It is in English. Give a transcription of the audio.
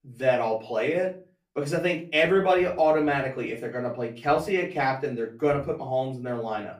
that I'll play it. Because I think everybody automatically, if they're gonna play Kelsey a captain, they're gonna put Mahomes in their